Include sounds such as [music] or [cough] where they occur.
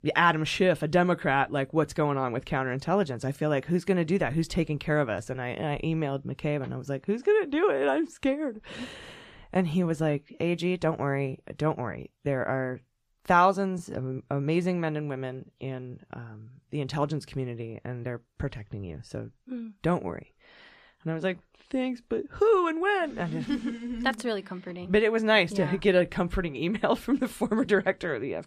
Adam Schiff, a Democrat, like what's going on with counterintelligence? I feel like who's gonna do that? who's taking care of us and I, and I emailed McCabe and I was like, who's gonna do it? I'm scared." And he was like, "AG, don't worry, don't worry there are. Thousands of amazing men and women in um, the intelligence community, and they're protecting you. So mm. don't worry. And I was like, thanks, but who and when? [laughs] That's really comforting. But it was nice yeah. to get a comforting email from the former director of the